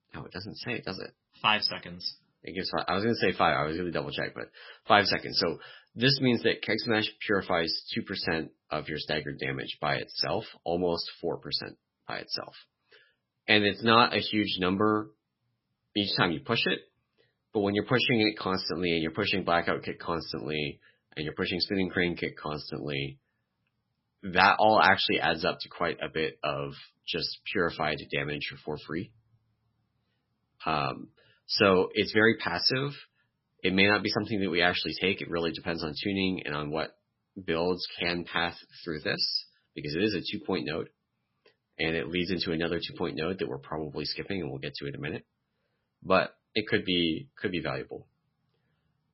oh it doesn't say, does it? Five seconds. It gives five. I was gonna say five, I was gonna double check, but five seconds. So this means that keg smash purifies 2% of your staggered damage by itself, almost 4% by itself. And it's not a huge number each time you push it, but when you're pushing it constantly and you're pushing blackout kick constantly and you're pushing spinning crane kick constantly, that all actually adds up to quite a bit of just purified damage for free. Um, so it's very passive. It may not be something that we actually take. It really depends on tuning and on what builds can path through this, because it is a two-point node. And it leads into another two-point node that we're probably skipping, and we'll get to it in a minute. But it could be could be valuable.